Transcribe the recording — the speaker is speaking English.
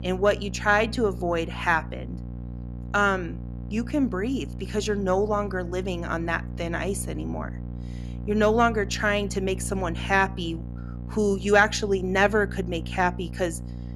and what you tried to avoid happened um you can breathe because you're no longer living on that thin ice anymore you're no longer trying to make someone happy who you actually never could make happy because